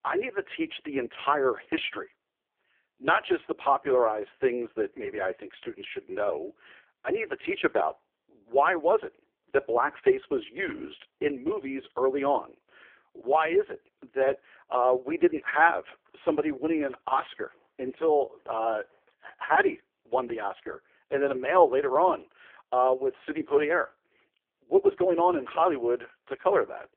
I need to teach the entire history, not just the popularized things that maybe I think students should know. I need to teach about why was it that blackface was used in movies early on? Why is it that uh, we didn't have somebody winning an Oscar until uh, Hattie won the Oscar, and then a male later on uh, with Sidney Poitier? What was going on in Hollywood to color that?